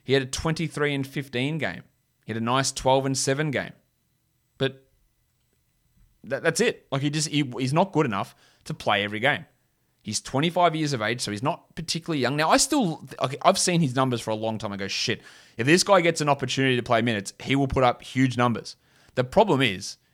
He had a 23 and 15 game. He had a nice 12 and 7 game. But that, that's it. Like he just he, he's not good enough. To play every game, he's 25 years of age, so he's not particularly young. Now, I still, okay, I've seen his numbers for a long time. I go, shit, if this guy gets an opportunity to play minutes, he will put up huge numbers. The problem is,